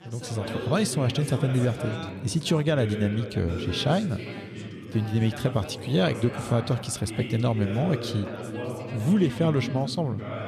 Et donc ces entrepreneurs, ils se sont achetés une certaine liberté. Et si tu regardes la dynamique chez Shine, c'était une dynamique très particulière avec deux cofondateurs qui se respectent énormément et qui voulaient faire le chemin ensemble.